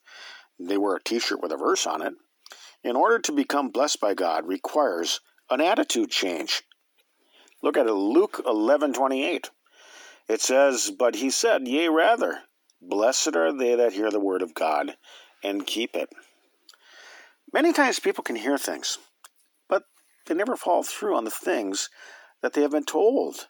they wear a t-shirt with a verse on it. in order to become blessed by god requires an attitude change. look at luke 11:28. it says, but he said, yea rather, blessed are they that hear the word of god and keep it. many times people can hear things they never fall through on the things that they have been told.